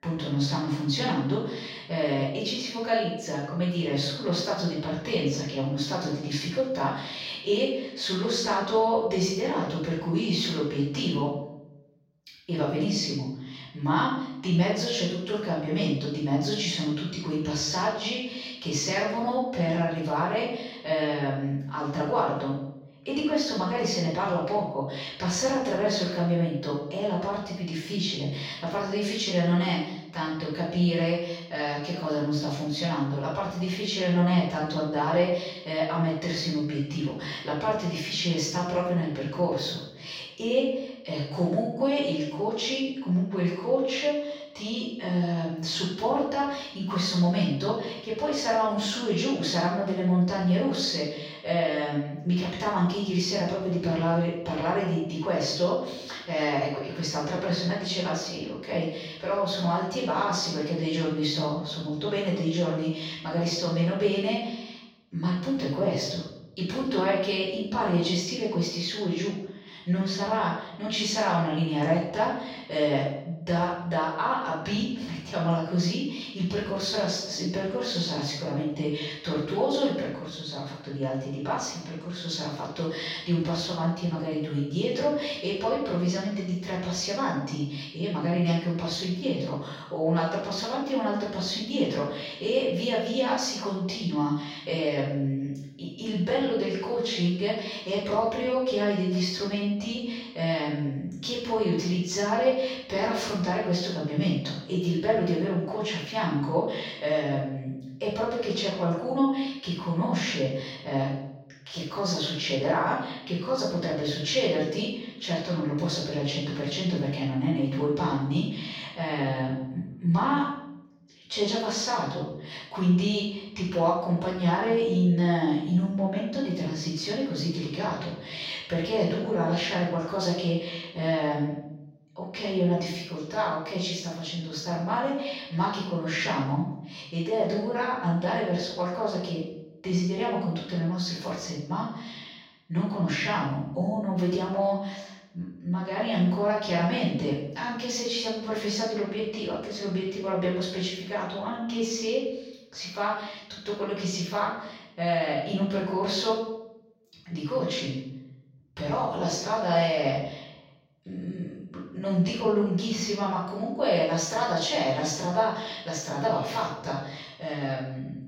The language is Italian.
non stanno funzionando eh, e ci si focalizza, come dire, sullo stato di partenza, che è uno stato di difficoltà, e sullo stato desiderato, per cui sull'obiettivo. E va benissimo, ma di mezzo c'è tutto il cambiamento, di mezzo ci sono tutti quei passaggi che servono per arrivare eh, al traguardo. E di questo magari se ne parla poco. Passare attraverso il cambiamento è la parte più difficile. La parte difficile non è tanto capire eh, che cosa non sta funzionando. La parte difficile non è tanto andare eh, a mettersi un obiettivo, la parte difficile sta proprio nel percorso. E eh, comunque il coaching, comunque il coach ti eh, supporta in questo momento, che poi sarà un su e giù: saranno delle montagne russe. Eh, mi capitava anche. Ieri sera proprio di parlavi, parlare di, di questo, eh, e quest'altra persona diceva sì, ok, però sono alti e bassi perché dei giorni sto, sto molto bene, dei giorni magari sto meno bene. Ma il punto è questo. Il punto è che impari a gestire questi su e giù, non, sarà, non ci sarà una linea retta. Eh. Da, da A a B, mettiamola così, il percorso, era, il percorso sarà sicuramente tortuoso. Il percorso sarà fatto di alti e di bassi, il percorso sarà fatto di un passo avanti e magari due indietro, e poi improvvisamente di tre passi avanti, e magari neanche un passo indietro, o un altro passo avanti e un altro passo indietro, e via via si continua. Ehm, il bello del coaching è proprio che hai degli strumenti ehm, che puoi utilizzare per affrontare affrontare questo cambiamento ed il bello di avere un coach a fianco ehm, è proprio che c'è qualcuno che conosce eh, che cosa succederà, che cosa potrebbe succederti, certo non lo può sapere al 100% perché non è nei tuoi panni, eh, ma c'è già passato, quindi ti può accompagnare in, in un momento di transizione così delicato perché è dura lasciare qualcosa che eh, Ok, è una difficoltà, ok ci sta facendo star male, ma che conosciamo ed è dura andare verso qualcosa che desideriamo con tutte le nostre forze, ma non conosciamo o non vediamo magari ancora chiaramente, anche se ci siamo prefissati l'obiettivo, anche se l'obiettivo l'abbiamo specificato, anche se si fa tutto quello che si fa eh, in un percorso di coaching. Però la strada è non dico lunghissima ma comunque la strada c'è, la strada, la strada va fatta, ehm,